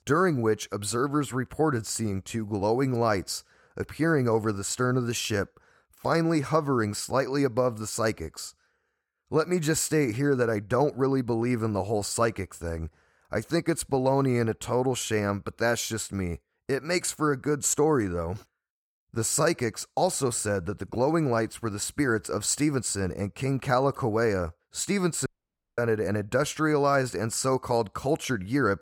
during which observers reported seeing two glowing lights appearing over the stern of the ship, finally hovering slightly above the psychics. Let me just state here that I don't really believe in the whole psychic thing. I think it's baloney and a total sham, but that's just me. It makes for a good story, though. The psychics also said that the glowing lights were the spirits of Stevenson and King Kalakaua. Stevenson represented an industrialized and so-called cultured